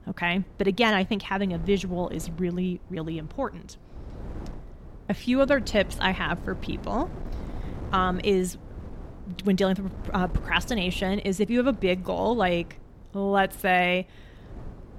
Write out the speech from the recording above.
okay but again i think having a visual is really really important a few other tips i have for people um, is when dealing with uh, procrastination is if you have a big goal like let's say